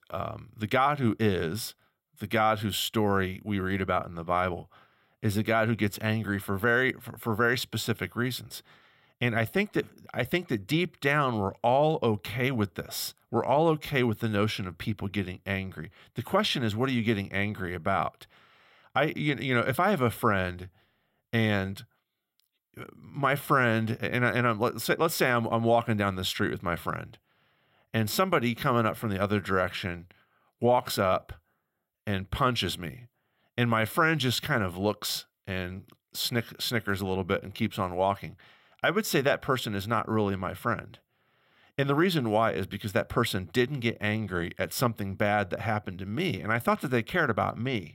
the god who is the god whose story we read about in the bible is a god who gets angry for very for, for very specific reasons and i think that i think that deep down we're all okay with this we're all okay with the notion of people getting angry the question is what are you getting angry about i you know if i have a friend and my friend and and I'm, let's say let's say i'm i'm walking down the street with my friend and somebody coming up from the other direction walks up and punches me and my friend just kind of looks and snick, snickers a little bit and keeps on walking I would say that person is not really my friend. And the reason why is because that person didn't get angry at something bad that happened to me. And I thought that they cared about me.